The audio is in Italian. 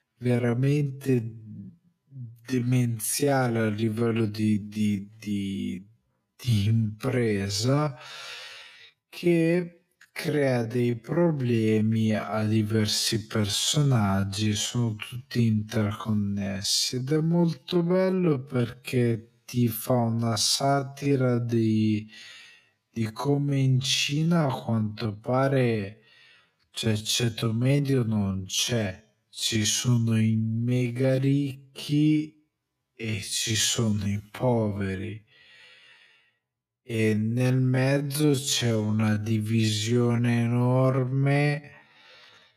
veramente demenziale a livello di, di, di, di impresa, che. Crea dei problemi a diversi personaggi, sono tutti interconnessi. Ed è molto bello perché ti fa una satira di, di come in Cina, a quanto pare, cioè ceto medio non c'è, ci sono i mega ricchi e ci sono i poveri. E nel mezzo c'è una divisione enorme.